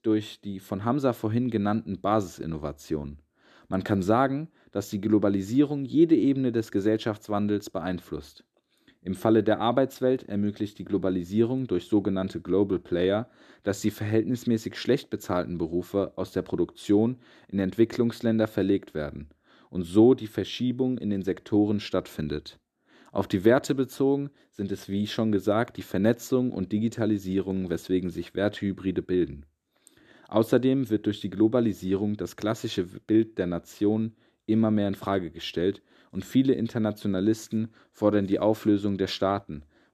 durch die von Hamsa vorhin genannten Basisinnovationen. Man kann sagen, dass die Globalisierung jede Ebene des Gesellschaftswandels beeinflusst. Im Falle der Arbeitswelt ermöglicht die Globalisierung durch sogenannte Global Player, dass die verhältnismäßig schlecht bezahlten Berufe aus der Produktion in Entwicklungsländer verlegt werden und so die Verschiebung in den Sektoren stattfindet. Auf die Werte bezogen sind es wie schon gesagt, die Vernetzung und Digitalisierung, weswegen sich Werthybride bilden. Außerdem wird durch die Globalisierung das klassische Bild der Nation immer mehr in Frage gestellt. Und viele Internationalisten fordern die Auflösung der Staaten,